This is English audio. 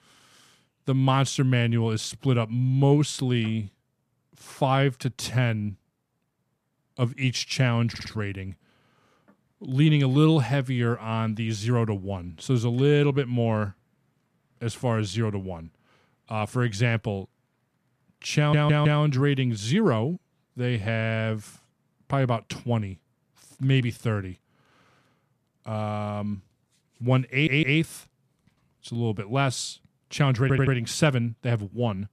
the monster manual is split up mostly five to 10 of each challenge rating, leaning a little heavier on the zero to one. So there's a little bit more as far as zero to one. Uh, for example, challenge rating zero, they have probably about 20, maybe 30. Um, one eighth it's a little bit less challenge rating seven they have one